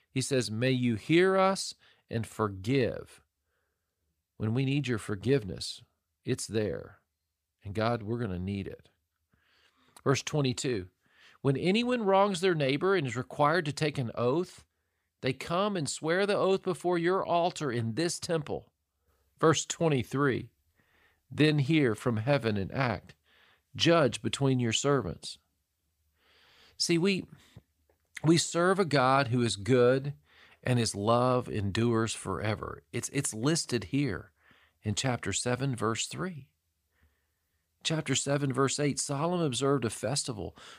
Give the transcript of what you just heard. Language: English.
he says, may you hear us and forgive when we need your forgiveness it's there and god we're going to need it verse 22 when anyone wrongs their neighbor and is required to take an oath they come and swear the oath before your altar in this temple verse 23 then hear from heaven and act judge between your servants see we we serve a god who is good And his love endures forever. It's it's listed here in chapter 7, verse 3. Chapter 7, verse 8 Solomon observed a festival